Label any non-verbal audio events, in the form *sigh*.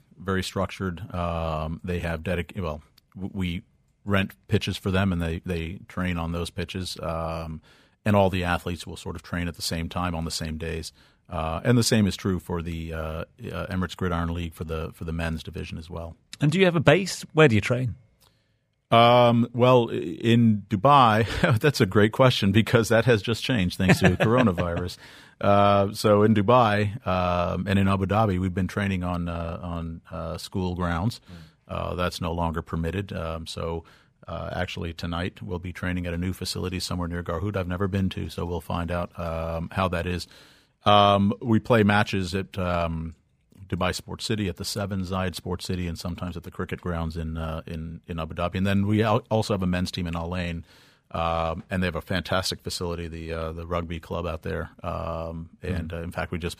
very structured. Um, they have dedicated, well, we rent pitches for them and they, they train on those pitches. Um, and all the athletes will sort of train at the same time on the same days. Uh, and the same is true for the uh, uh, Emirates Gridiron League for the, for the men's division as well. And do you have a base? Where do you train? Um, well, in Dubai, *laughs* that's a great question because that has just changed thanks to the coronavirus. *laughs* Uh, so in Dubai um, and in Abu Dhabi, we've been training on uh, on uh, school grounds. Mm. Uh, that's no longer permitted. Um, so uh, actually tonight we'll be training at a new facility somewhere near Garhoud. I've never been to, so we'll find out um, how that is. Um, we play matches at um, Dubai Sports City at the Seven Zayed Sports City, and sometimes at the cricket grounds in uh, in in Abu Dhabi. And then we also have a men's team in Al um, and they have a fantastic facility, the uh, the rugby club out there. Um, and mm-hmm. uh, in fact, we just